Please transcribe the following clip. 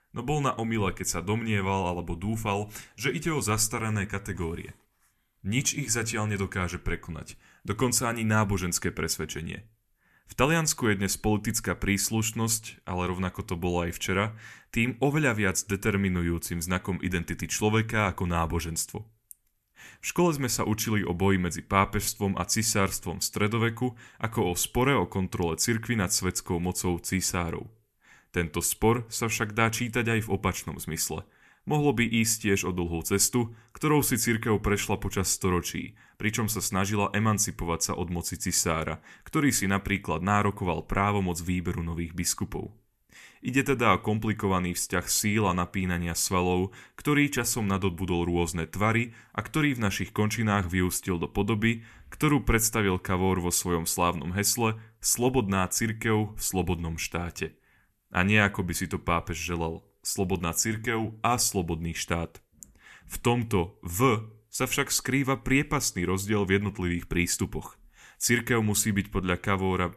No bol na omyle, keď sa domnieval alebo dúfal, že ide o zastarané kategórie. Nič ich zatiaľ nedokáže prekonať, dokonca ani náboženské presvedčenie, v Taliansku je dnes politická príslušnosť, ale rovnako to bolo aj včera, tým oveľa viac determinujúcim znakom identity človeka ako náboženstvo. V škole sme sa učili o boji medzi pápežstvom a cisárstvom v stredoveku ako o spore o kontrole cirkvy nad svetskou mocou císárov. Tento spor sa však dá čítať aj v opačnom zmysle, Mohlo by ísť tiež o dlhú cestu, ktorou si církev prešla počas storočí, pričom sa snažila emancipovať sa od moci cisára, ktorý si napríklad nárokoval právo moc výberu nových biskupov. Ide teda o komplikovaný vzťah síl a napínania svalov, ktorý časom nadobudol rôzne tvary a ktorý v našich končinách vyústil do podoby, ktorú predstavil Kavor vo svojom slávnom hesle: Slobodná církev v slobodnom štáte. A nejako by si to pápež želal slobodná církev a slobodný štát. V tomto V sa však skrýva priepasný rozdiel v jednotlivých prístupoch. Církev musí byť podľa Kavóra